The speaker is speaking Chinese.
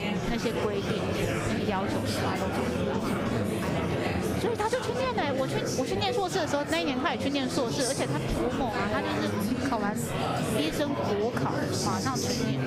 、那些规定、那些要求，他都做得到。嗯，对，所以他就去念了、欸。我去，我去念硕士的时候，那一年他也去念硕士，而且他多猛啊，他就是考完医生国考，马上去念。嗯